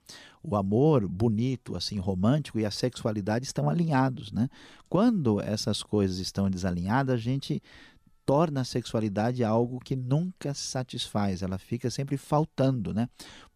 o amor bonito assim romântico e a sexualidade estão alinhados né? quando essas coisas estão desalinhadas a gente torna a sexualidade algo que nunca satisfaz ela fica sempre faltando né